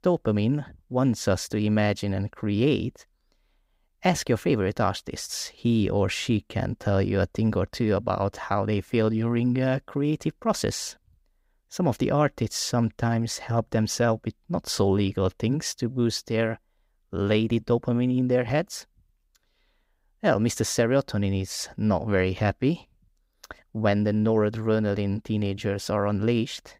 dopamine wants us to imagine and create ask your favorite artists he or she can tell you a thing or two about how they feel during a creative process some of the artists sometimes help themselves with not so legal things to boost their lady dopamine in their heads. Well, Mr. Serotonin is not very happy when the noradrenaline teenagers are unleashed,